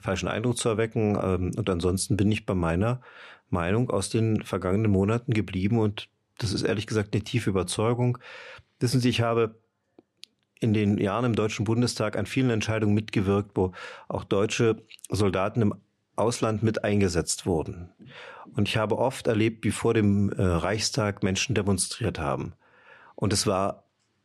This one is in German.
falschen Eindruck zu erwecken. Und ansonsten bin ich bei meiner Meinung aus den vergangenen Monaten geblieben und das ist ehrlich gesagt eine tiefe Überzeugung. Wissen Sie, ich habe in den Jahren im Deutschen Bundestag an vielen Entscheidungen mitgewirkt, wo auch deutsche Soldaten im Ausland mit eingesetzt wurden. Und ich habe oft erlebt, wie vor dem Reichstag Menschen demonstriert haben. Und es war